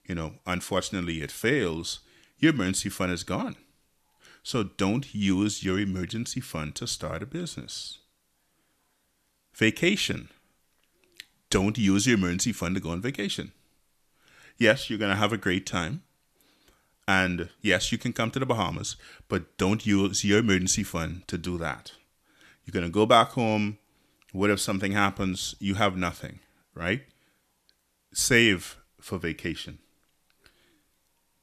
you know unfortunately it fails your emergency fund is gone so don't use your emergency fund to start a business vacation don't use your emergency fund to go on vacation yes you're going to have a great time and yes you can come to the bahamas but don't use your emergency fund to do that you're going to go back home what if something happens you have nothing right save for vacation